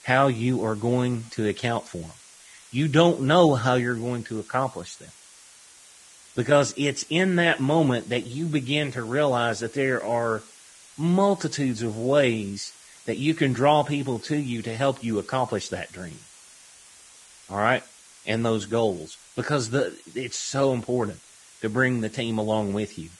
how you are going to account for them you don't know how you're going to accomplish them because it's in that moment that you begin to realize that there are multitudes of ways that you can draw people to you to help you accomplish that dream. All right. And those goals, because the, it's so important to bring the team along with you.